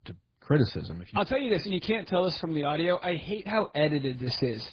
to criticism if you- I'll tell you this and you can't tell this from the audio I hate how edited this is